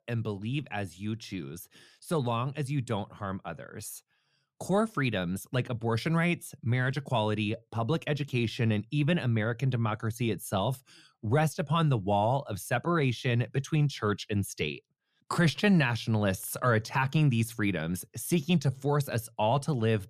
and believe as you choose, so long as you don't harm others. Core freedoms like abortion rights, marriage equality, public education, and even American democracy itself rest upon the wall of separation between church and state. Christian nationalists are attacking these freedoms, seeking to force us all to live